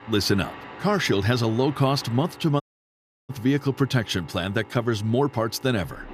listen up. CarShield has a low-cost month-to-month vehicle protection plan that covers more parts than ever.